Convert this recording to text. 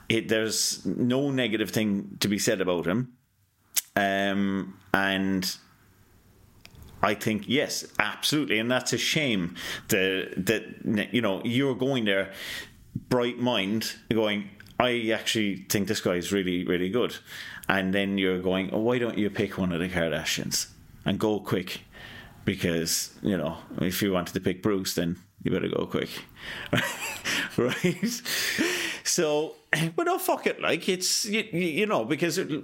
it, there's no negative thing to be said about him um and I think, yes, absolutely, and that's a shame that, that, you know, you're going there, bright mind, going, I actually think this guy is really, really good. And then you're going, oh, why don't you pick one of the Kardashians and go quick because, you know, if you wanted to pick Bruce, then you better go quick, right? So, well, no, fuck it, like, it's, you, you know, because... It,